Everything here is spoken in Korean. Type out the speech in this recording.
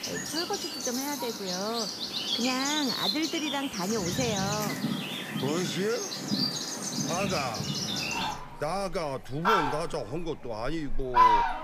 아, 여기 설거지도 좀 해야 되고요. 그냥 아들들이랑 다녀오세요. 뭐시여? 아가. 나 아가 두번 가져온 것도 아니고